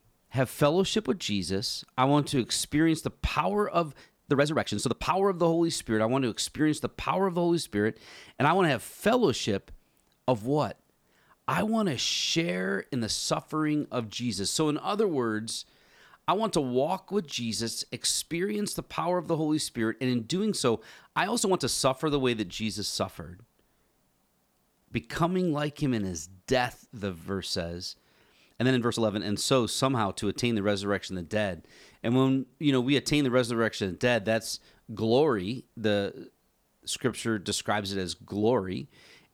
have fellowship with Jesus. I want to experience the power of the resurrection, so the power of the Holy Spirit. I want to experience the power of the Holy Spirit, and I want to have fellowship of what I want to share in the suffering of Jesus. So, in other words, I want to walk with Jesus, experience the power of the Holy Spirit, and in doing so, I also want to suffer the way that Jesus suffered, becoming like him in his death. The verse says. And then in verse eleven, and so somehow to attain the resurrection of the dead, and when you know we attain the resurrection of the dead, that's glory. The scripture describes it as glory,